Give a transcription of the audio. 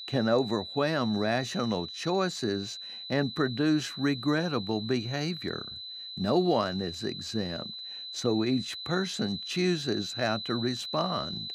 can overwhelm rational choices and produce regrettable behavior. No one is exempt, so each person chooses how to respond.